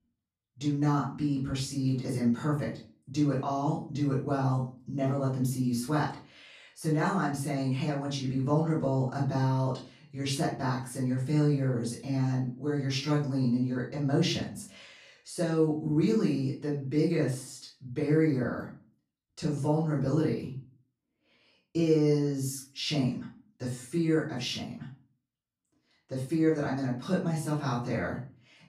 Do not be perceived as imperfect. Do it all. Do it well never let them see you sweat. So now I'm saying hey, I want you to be vulnerable about your setbacks and your failures and where you're struggling and your emotions. So really the biggest barrier to vulnerability is shame, the fear of shame. The fear that I'm going to put myself out there